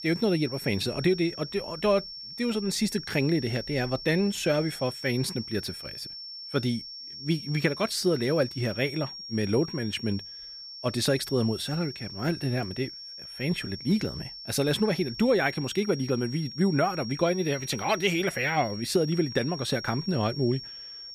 er jo ikke noget, der hjælper fansen, og det er jo, det, og det, og det jo, jo så den sidste kringle i det her, det er, hvordan sørger vi for, at fansene bliver tilfredse? Fordi vi, vi kan da godt sidde og lave alle de her regler med load management, og det er så ikke strider mod salary cap, og alt det der med det er fans jo lidt ligeglade med. Altså lad os nu være helt... Du og jeg kan måske ikke være ligeglade, men vi, vi er jo nørder, vi går ind i det her, vi tænker, åh, det er hele færre, og vi sidder alligevel i Danmark og ser kampene og alt muligt.